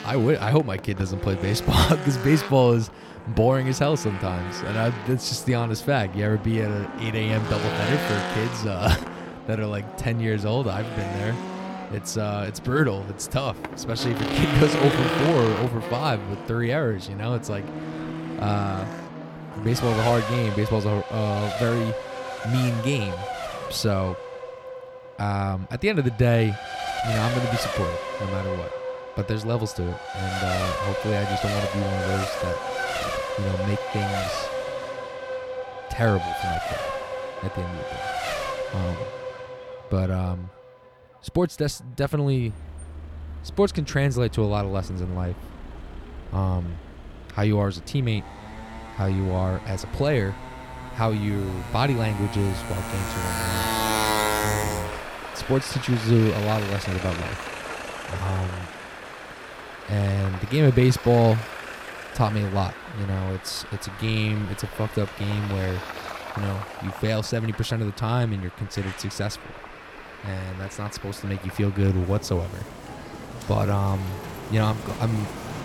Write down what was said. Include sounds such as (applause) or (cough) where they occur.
I would I hope my kid doesn't play baseball because (laughs) baseball is boring as hell sometimes, and I, that's just the honest fact. You ever be at an eight a.m. doubleheader for kids uh, (laughs) that are like ten years old? I've been there it's uh it's brutal, it's tough, especially if your kid goes over four or over five with three errors, you know it's like uh baseball's a hard game, baseball's a a uh, very mean game, so um at the end of the day, you know I'm gonna be supportive no matter what, but there's levels to it, and uh, hopefully, I just don't wanna be one of those that you know make things terrible for my kid at the end of the day um but um. Sports des- definitely. Sports can translate to a lot of lessons in life. Um, how you are as a teammate, how you are as a player, how your body language is while games are going on. Um, sports teaches you a lot of lessons about life, um, and the game of baseball taught me a lot. You know, it's it's a game. It's a fucked up game where, you know, you fail seventy percent of the time and you're considered successful and that's not supposed to make you feel good whatsoever but um you know i'm i'm